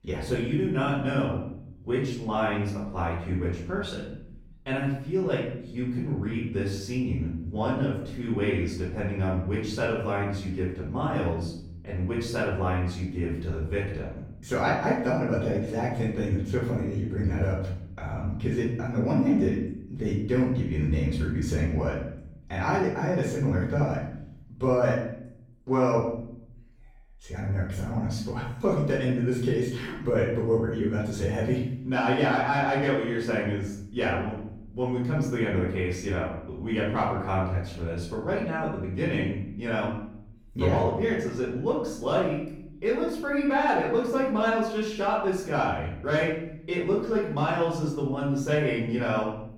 yeah so you do not know which lines apply to which person and i feel like you can read this scene one of two ways depending on which set of lines you give to miles and which set of lines you give to the victim so i, I thought about that exact same thing that's so funny that you bring that up because um, on the one hand it, they don't give you the names for who's saying what and i, I had a similar thought but well See, I don't know because I don't want to spoil like, the end of this case, but but what were you about to say, Heavy? Nah, yeah, I, I get what you're saying is, yeah, when it comes to the end of the case, you know, we get proper context for this. But right now at the beginning, you know, from yeah. all appearances, it looks like it looks pretty bad. It looks like Miles just shot this guy, right? It looks like Miles is the one saying, you know,